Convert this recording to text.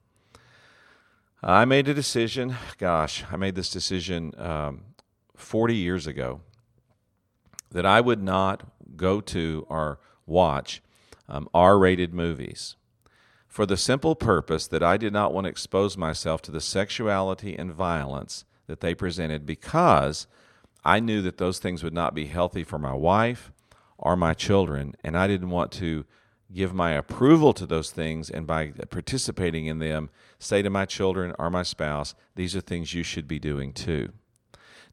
I made a decision. Gosh, I made this decision um, forty years ago that I would not. Go to or watch um, R rated movies for the simple purpose that I did not want to expose myself to the sexuality and violence that they presented because I knew that those things would not be healthy for my wife or my children, and I didn't want to give my approval to those things and by participating in them say to my children or my spouse, These are things you should be doing too.